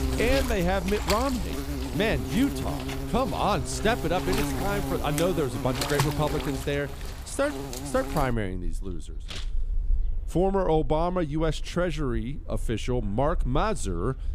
and they have Mitt Romney. Man, Utah, come on, step it up. It is time for I know there's a bunch of great Republicans there. Start start primarying these losers. Former Obama U.S. Treasury official Mark Mazur